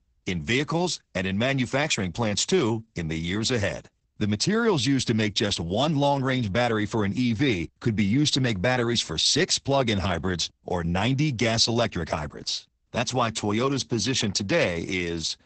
In vehicles and in manufacturing plants, too, in the years ahead. The materials used to make just one long range battery for an EV could be used to make batteries for six plug in hybrids or 90 gas electric hybrids. That's why Toyota's position today is